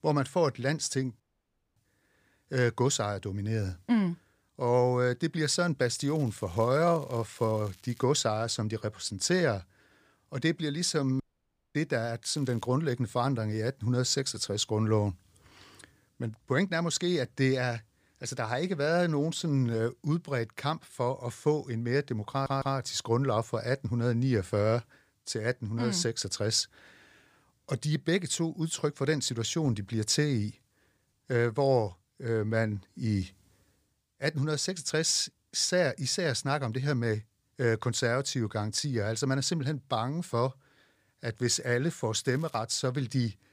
hvor man får et landsting, øh, godsejerdomineret. Mm. Og det bliver så en bastion for højre og for de godsejere, som de repræsenterer. Og det bliver ligesom det, der er sådan den grundlæggende forandring i 1866-grundloven. Men pointen er måske, at det er, altså der har ikke været nogen sådan udbredt kamp for at få en mere demokratisk grundlov fra 1849 til 1866. Mm. Og de er begge to udtryk for den situation, de bliver til i, hvor man i. 1866 især snakker om det her med konservative garantier. Altså man er simpelthen bange for, at hvis alle får stemmeret, så vil de